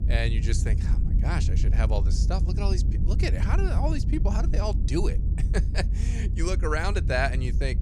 and you just think oh my gosh i should have all this stuff look at all these people look at it how do all these people how do they all do it you look around at that and you think